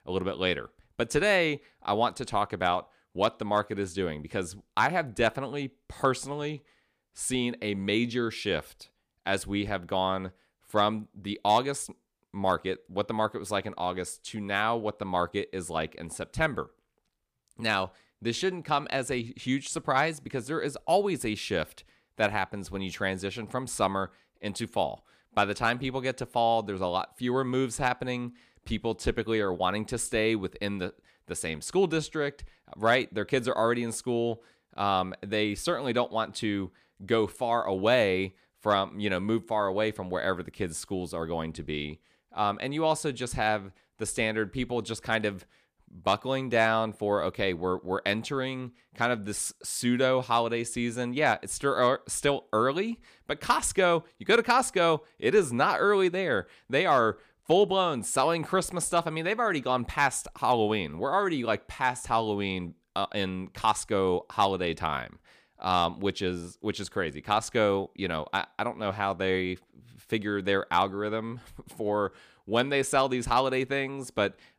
a little bit later. But today I want to talk about. What the market is doing because I have definitely personally seen a major shift as we have gone from the August market, what the market was like in August, to now what the market is like in September. Now, this shouldn't come as a huge surprise because there is always a shift that happens when you transition from summer into fall. By the time people get to fall, there's a lot fewer moves happening. People typically are wanting to stay within the, the same school district, right? Their kids are already in school. Um, they certainly don't want to go far away from, you know, move far away from wherever the kids' schools are going to be. Um, and you also just have the standard people just kind of buckling down for, okay, we're, we're entering kind of this pseudo holiday season. Yeah, it's still early, but Costco, you go to Costco, it is not early there. They are. Full-blown selling Christmas stuff. I mean, they've already gone past Halloween. We're already like past Halloween uh, in Costco holiday time, um, which is which is crazy. Costco, you know, I, I don't know how they figure their algorithm for when they sell these holiday things, but